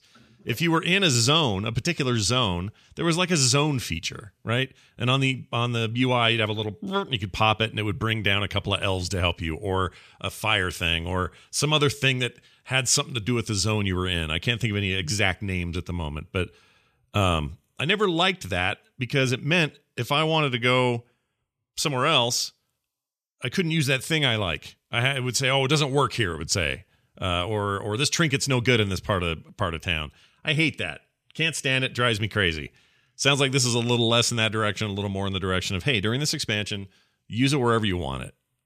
if you were in a zone, a particular zone, there was like a zone feature, right? And on the, on the UI, you'd have a little, you could pop it and it would bring down a couple of elves to help you or a fire thing or some other thing that had something to do with the zone you were in. I can't think of any exact names at the moment, but um, I never liked that because it meant if I wanted to go somewhere else, I couldn't use that thing I like. I would say, oh, it doesn't work here, it would say, uh, or, or this trinket's no good in this part of, part of town. I hate that. Can't stand it. Drives me crazy. Sounds like this is a little less in that direction, a little more in the direction of, hey, during this expansion, use it wherever you want it.